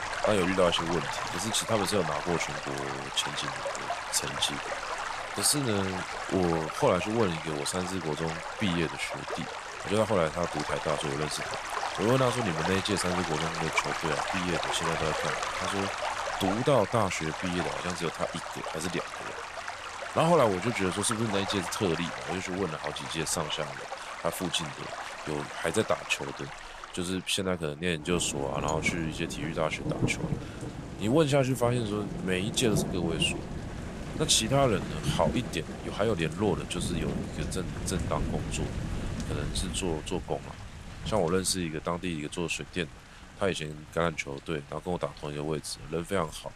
。但有遇到一些问题，可是其实他们是有拿过全国前几名的成绩的。可是呢，我后来去问了一个我三支国中毕业的学弟，我就在后来他读台大，候我认识他。我问他说：“你们那一届三支国中的球队啊，毕业的现在都在干嘛？”他说：“读到大学毕业的，好像只有他一个，还是两个人。”然后后来我就觉得说，是不是那一届是特例嘛？我就去问了好几届上下的，他附近的有还在打球的，就是现在可能念研究所啊，然后去一些体育大学打球啊。你问下去发现说，每一届都是个位数啊。那其他人呢？好一点有还有联络的，就是有一个正正当工作的，可能是做做工啊。像我认识一个当地一个做水电的，他以前橄榄球队，然后跟我打同一个位置，人非常好